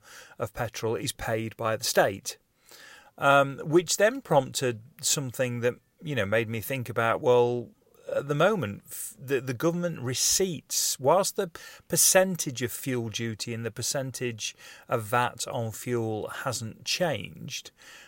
of petrol is paid by the state, um, which then prompted something that you know made me think about well at the moment the, the government receipts whilst the percentage of fuel duty and the percentage of vat on fuel hasn't changed